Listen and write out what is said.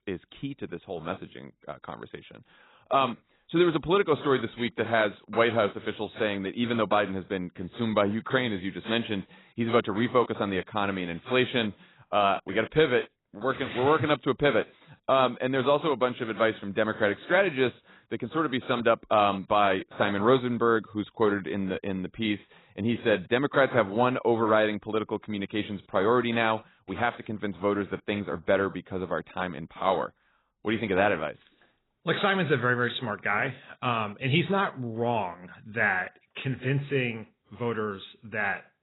is key to this whole messaging uh, conversation. Um, so, there was a political story this week that has White House officials saying that even though Biden has been consumed by Ukraine, as you just mentioned, he's about to refocus on the economy and inflation. Uh, we got to pivot. We're working, we're working up to a pivot. Um, and there's also a bunch of advice from Democratic strategists that can sort of be summed up um, by Simon Rosenberg, who's quoted in the in the piece. And he said Democrats have one overriding political communications priority now. We have to convince voters that things are better because of our time in power. What do you think of that advice? Like, Simon's a very, very smart guy. Um, and he's not wrong that convincing voters that